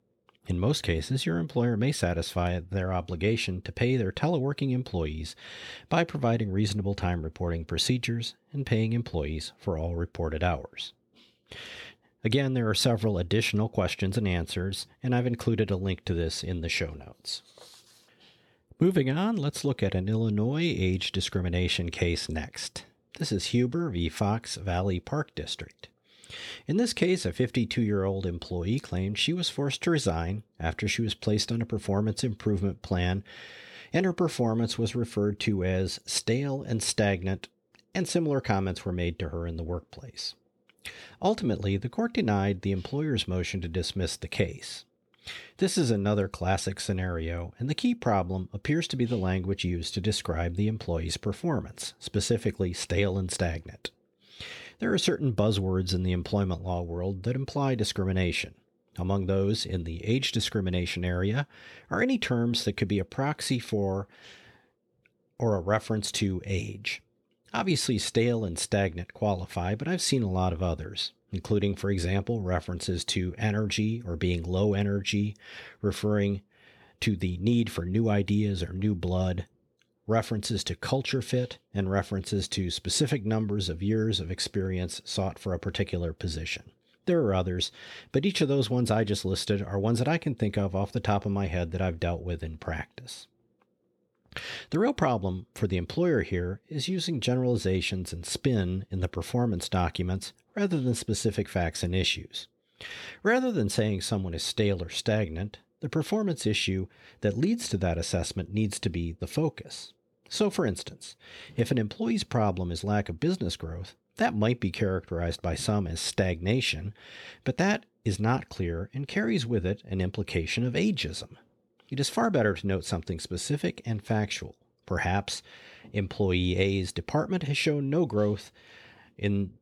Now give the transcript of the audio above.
In most cases, your employer may satisfy their obligation to pay their teleworking employees by providing reasonable time reporting procedures and paying employees for all reported hours. Again, there are several additional questions and answers, and I've included a link to this in the show notes. Moving on, let's look at an Illinois age discrimination case next. This is Huber v. Fox Valley Park District. In this case, a 52 year old employee claimed she was forced to resign after she was placed on a performance improvement plan, and her performance was referred to as stale and stagnant, and similar comments were made to her in the workplace. Ultimately, the court denied the employer's motion to dismiss the case. This is another classic scenario, and the key problem appears to be the language used to describe the employee's performance, specifically stale and stagnant. There are certain buzzwords in the employment law world that imply discrimination. Among those in the age discrimination area are any terms that could be a proxy for or a reference to age. Obviously, stale and stagnant qualify, but I've seen a lot of others, including, for example, references to energy or being low energy, referring to the need for new ideas or new blood references to culture fit, and references to specific numbers of years of experience sought for a particular position. There are others, but each of those ones I just listed are ones that I can think of off the top of my head that I've dealt with in practice. The real problem for the employer here is using generalizations and spin in the performance documents rather than specific facts and issues. Rather than saying someone is stale or stagnant, the performance issue that leads to that assessment needs to be the focus. So, for instance, if an employee's problem is lack of business growth, that might be characterized by some as stagnation, but that is not clear and carries with it an implication of ageism. It is far better to note something specific and factual. Perhaps employee A's department has shown no growth in